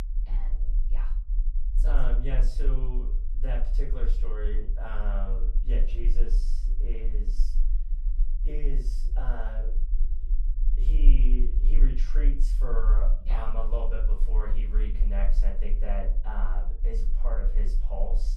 and yeah so um it. yeah so that particular story uh yeah Jesus is is uh he He retreats for yeah. um a little bit before he reconnects, And I think that uh, is a part of his pulse,